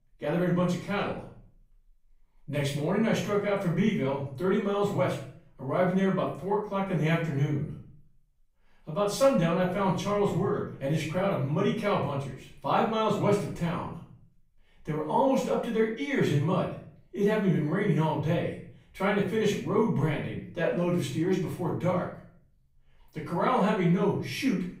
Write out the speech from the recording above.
gathering a bunch of cattle. Next morning I struck out for Beeville, thirty miles west, arriving there about four o'clock in the afternoon. About sundown I found Charles Word and his crowd of muddy cowpunchers, five miles west of town. They were almost up to their ears in mud, it having been raining all day, trying to finish road branding that load of steers before dark. The corral having no shoot,